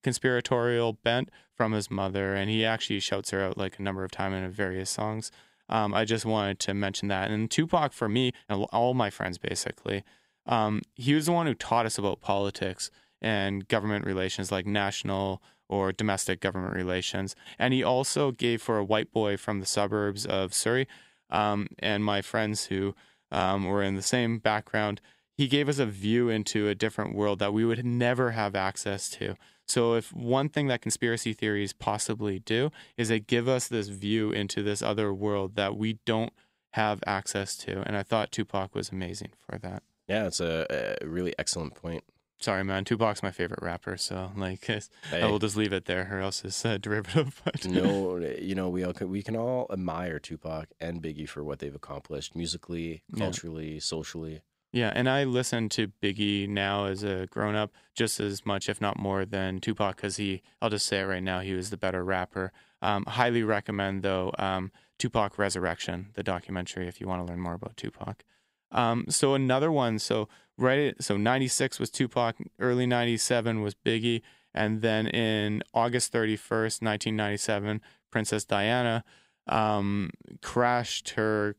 conspiratorial bent from his mother. And he actually shouts her out like a number of times in various songs. Um, I just wanted to mention that. And Tupac, for me and all my friends, basically, um, he was the one who taught us about politics and government relations, like national or domestic government relations. And he also gave for a white boy from the suburbs of Surrey um, and my friends who um, were in the same background. He gave us a view into a different world that we would never have access to. So, if one thing that conspiracy theories possibly do is they give us this view into this other world that we don't have access to, and I thought Tupac was amazing for that. Yeah, it's a, a really excellent point. Sorry, man. Tupac's my favorite rapper, so like I, guess, hey. I will just leave it there, or else it's uh, derivative. But no, you know we all can, we can all admire Tupac and Biggie for what they've accomplished musically, culturally, yeah. socially. Yeah, and I listen to Biggie now as a grown up just as much, if not more, than Tupac because he, I'll just say it right now, he was the better rapper. Um, highly recommend, though, um, Tupac Resurrection, the documentary, if you want to learn more about Tupac. Um, so, another one, so, right, so 96 was Tupac, early 97 was Biggie, and then in August 31st, 1997, Princess Diana um, crashed her